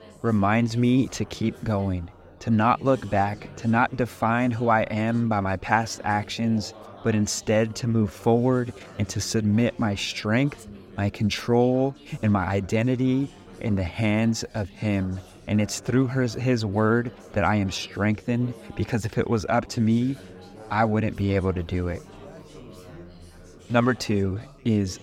reminds me to keep going, to not look back, to not define who I am by my past actions, but instead to move forward and to submit my strength, my control, and my identity. In the hands of Him. And it's through his, his Word that I am strengthened because if it was up to me, I wouldn't be able to do it. Number two is